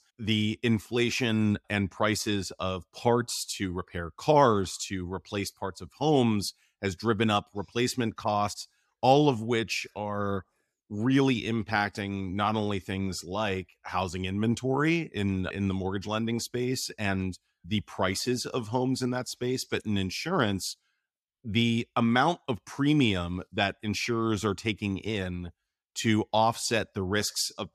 The inflation and prices of parts to repair cars, to replace parts of homes, has driven up replacement costs all of which are really impacting not only things like housing inventory in in the mortgage lending space and the prices of homes in that space but in insurance the amount of premium that insurers are taking in to offset the risks of